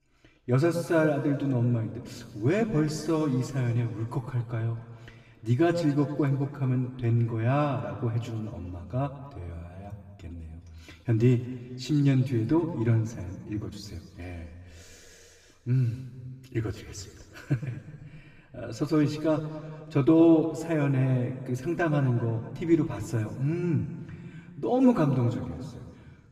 6살 아들 둔 엄마인데, 왜 벌써 이 사연에 울컥할까요? 네가 즐겁고 행복하면 된 거야? 라고 해주는 엄마가 되어야겠네요. 현디, 10년 뒤에도 이런 사연 읽어주세요. 예. 음, 읽어드리겠습니다. 서소희 씨가 저도 사연에 그 상담하는 거 TV로 봤어요. 음. 너무 감동적이었어요.